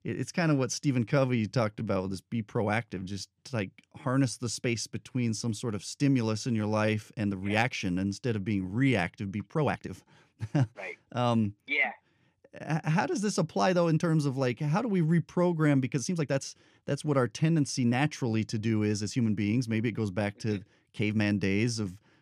it's kind of what Stephen Covey talked about with this be proactive just like harness the space between some sort of stimulus in your life and the yeah. reaction instead of being reactive be proactive right um yeah how does this apply though in terms of like how do we reprogram because it seems like that's that's what our tendency naturally to do is as human beings maybe it goes back okay. to caveman days of